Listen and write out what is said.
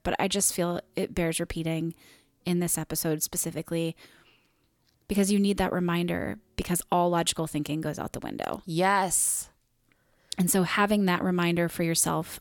but I just feel it bears repeating in this episode specifically because you need that reminder because all logical thinking goes out the window. Yes. And so having that reminder for yourself